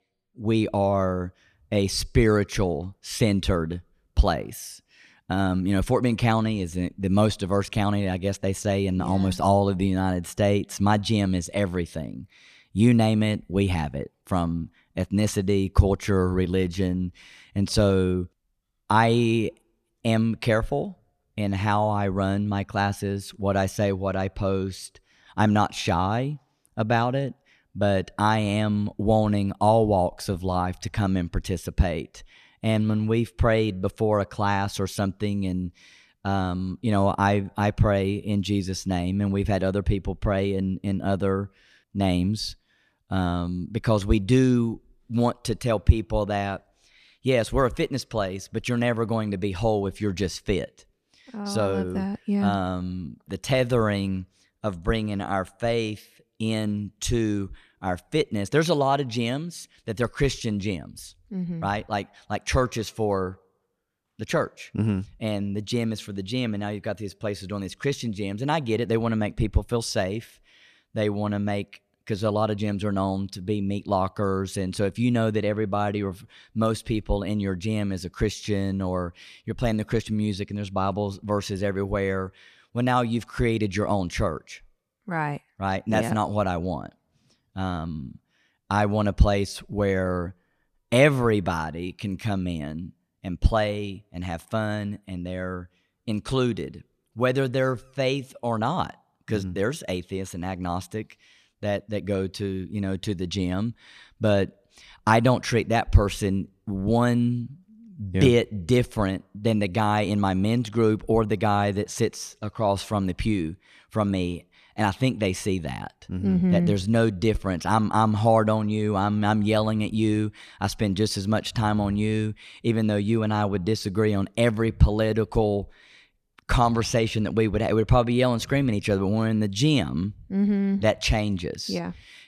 we are a spiritual centered place. Um, you know, Fort Bend County is the most diverse county, I guess they say, in yes. almost all of the United States. My gym is everything you name it, we have it, from ethnicity, culture, religion. and so i am careful in how i run my classes, what i say, what i post. i'm not shy about it, but i am wanting all walks of life to come and participate. and when we've prayed before a class or something, and um, you know, I, I pray in jesus' name, and we've had other people pray in, in other names um because we do want to tell people that yes we're a fitness place but you're never going to be whole if you're just fit oh, so yeah. um the tethering of bringing our faith into our fitness there's a lot of gyms that they're Christian gyms mm-hmm. right like like churches for the church mm-hmm. and the gym is for the gym and now you've got these places doing these Christian gyms and I get it they want to make people feel safe they want to make because a lot of gyms are known to be meat lockers and so if you know that everybody or most people in your gym is a Christian or you're playing the Christian music and there's bibles verses everywhere well now you've created your own church right right and that's yeah. not what i want um, i want a place where everybody can come in and play and have fun and they're included whether they're faith or not because mm-hmm. there's atheists and agnostic that, that go to you know to the gym but I don't treat that person one yeah. bit different than the guy in my men's group or the guy that sits across from the pew from me and I think they see that mm-hmm. that there's no difference I'm, I'm hard on you'm I'm, I'm yelling at you I spend just as much time on you even though you and I would disagree on every political, conversation that we would have we'd probably yell and scream at each other when we're in the gym mm-hmm. that changes. Yeah.